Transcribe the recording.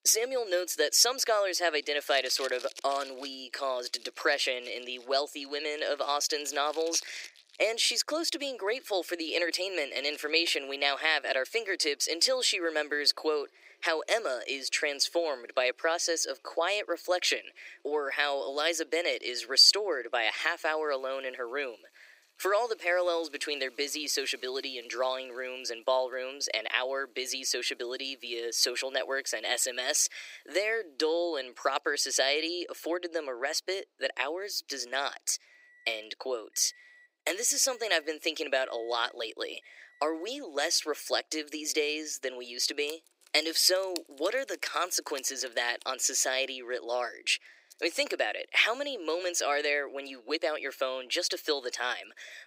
Samuel notes that some scholars have identified a sort of ennui caused depression in the wealthy women of Austen's novels, and she's close to being grateful for the entertainment and information we now have at our fingertips. Until she remembers, quote, how Emma is transformed by a process of quiet reflection, or how Eliza Bennett is restored by a half hour alone in her room for all the parallels between their busy sociability in drawing rooms and ballrooms and our busy sociability via social networks and sms their dull and proper society afforded them a respite that ours does not end quote and this is something i've been thinking about a lot lately are we less reflective these days than we used to be and if so what are the consequences of that on society writ large I mean, think about it. How many moments are there when you whip out your phone just to fill the time?